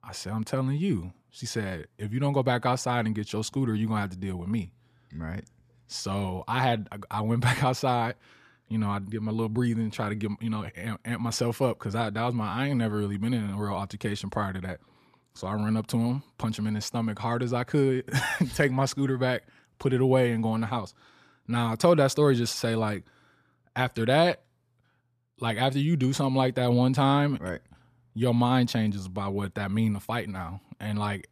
I said, "I'm telling you." She said, "If you don't go back outside and get your scooter, you're going to have to deal with me." Right? So, I had I went back outside, you know, I did my little breathing, try to get, you know, amp, amp myself up cuz I that was my I ain't never really been in a real altercation prior to that. So, I ran up to him, punch him in his stomach hard as I could, take my scooter back, put it away and go in the house. Now, I told that story just to say like after that, like, after you do something like that one time, right. your mind changes by what that means to fight now. And, like,